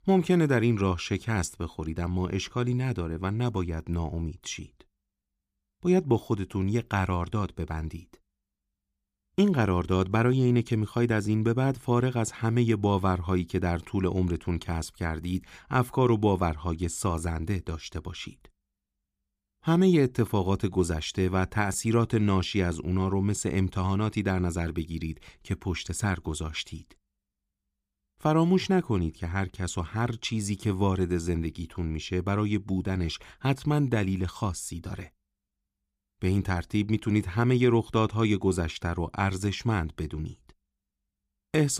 ممکنه در این راه شکست بخورید اما اشکالی نداره و نباید ناامید شید. باید با خودتون یه قرارداد ببندید. این قرار داد برای اینه که میخواید از این به بعد فارغ از همه باورهایی که در طول عمرتون کسب کردید افکار و باورهای سازنده داشته باشید. همه اتفاقات گذشته و تأثیرات ناشی از اونا رو مثل امتحاناتی در نظر بگیرید که پشت سر گذاشتید. فراموش نکنید که هر کس و هر چیزی که وارد زندگیتون میشه برای بودنش حتما دلیل خاصی داره. به این ترتیب میتونید همه ی رخدادهای گذشته رو ارزشمند بدونید.